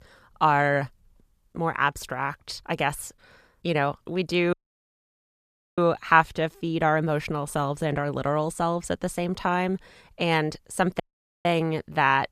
are more abstract. I guess, you know, we do have to feed our emotional selves and our literal selves at the same time. And something that